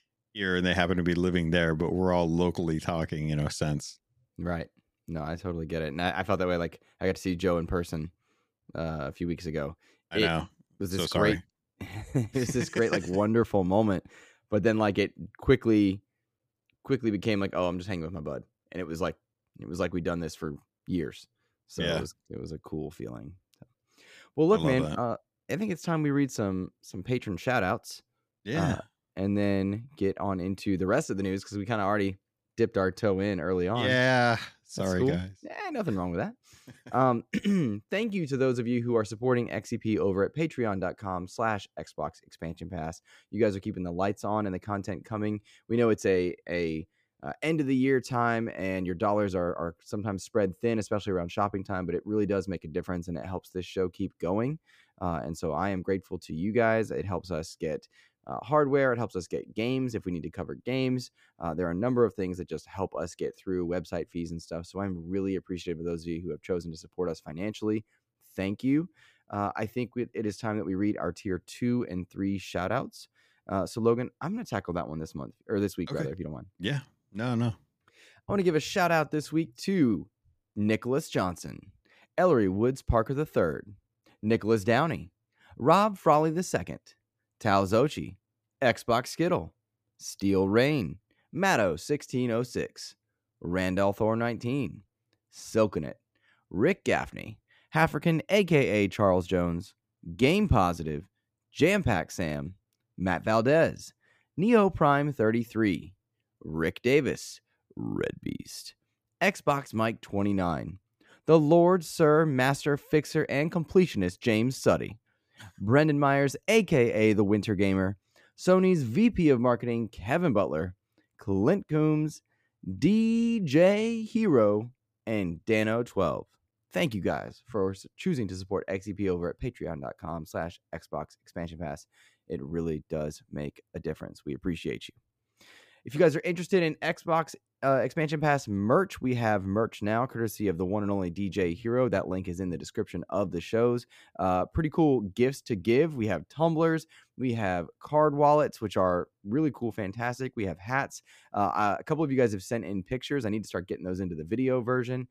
here, and they happen to be living there, but we're all locally talking in a sense. Right? No, I totally get it, and I, I felt that way. Like I got to see Joe in person uh, a few weeks ago. I it, know was this so great. It was this great, like wonderful moment but then like it quickly quickly became like oh i'm just hanging with my bud and it was like it was like we'd done this for years so yeah. it was it was a cool feeling well look I man uh, i think it's time we read some some patron shout outs yeah uh, and then get on into the rest of the news because we kind of already dipped our toe in early on yeah Sorry cool. guys. Yeah, nothing wrong with that. um, thank you to those of you who are supporting XCP over at Patreon.com/slash Xbox Expansion Pass. You guys are keeping the lights on and the content coming. We know it's a a uh, end of the year time, and your dollars are are sometimes spread thin, especially around shopping time. But it really does make a difference, and it helps this show keep going. Uh, and so I am grateful to you guys. It helps us get. Uh, hardware. It helps us get games if we need to cover games. Uh, there are a number of things that just help us get through website fees and stuff. So I'm really appreciative of those of you who have chosen to support us financially. Thank you. Uh, I think we, it is time that we read our tier two and three shout outs. Uh, so, Logan, I'm going to tackle that one this month or this week, okay. rather, if you don't mind. Yeah. No, no. I want to give a shout out this week to Nicholas Johnson, Ellery Woods Parker the III, Nicholas Downey, Rob Frawley II. Tal Zocci, Xbox Skittle, Steel Rain, Matto 1606, Randall Thor 19, Silkenit, Rick Gaffney, African aka Charles Jones, Game Positive, Jam Pack Sam, Matt Valdez, Neo Prime 33, Rick Davis, Red Beast, Xbox Mike 29, The Lord, Sir, Master, Fixer, and Completionist James Suddy brendan myers aka the winter gamer sony's vp of marketing kevin butler clint coombs d j hero and dano 12 thank you guys for choosing to support xcp over at patreon.com slash xbox expansion pass it really does make a difference we appreciate you if you guys are interested in xbox uh, expansion pass merch we have merch now courtesy of the one and only dj hero that link is in the description of the shows uh, pretty cool gifts to give we have tumblers we have card wallets which are really cool fantastic we have hats uh, I, a couple of you guys have sent in pictures i need to start getting those into the video version